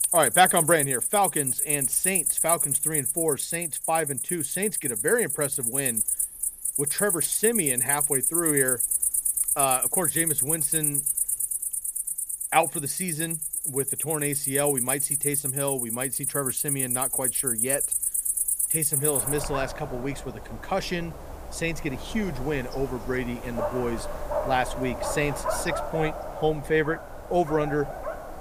All right, back on brand here. Falcons and Saints. Falcons three and four. Saints five and two. Saints get a very impressive win with Trevor Simeon halfway through here. Uh, of course, Jameis Winston out for the season with the torn ACL we might see Taysom Hill, we might see Trevor Simeon, not quite sure yet. Taysom Hill has missed the last couple of weeks with a concussion. Saints get a huge win over Brady and the boys last week. Saints 6-point home favorite over under